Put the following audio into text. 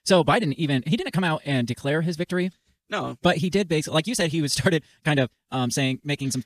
so biden even he didn't come out and declare his victory no but he did basically like you said he was started kind of um, saying making some